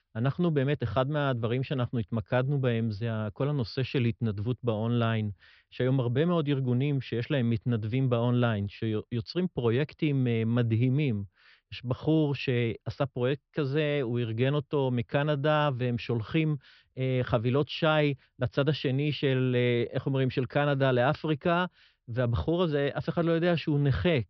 אנחנו באמת, אחד מהדברים שאנחנו התמקדנו בהם זה כל הנושא של התנדבות באונליין. יש היום הרבה מאוד ארגונים שיש להם מתנדבים באונליין, שיוצרים פרויקטים מדהימים. יש בחור שעשה פרויקט כזה, הוא ארגן אותו מקנדה, והם שולחים אה, חבילות שי לצד השני של, איך אומרים, של קנדה לאפריקה, והבחור הזה, אף אחד לא יודע שהוא נכה,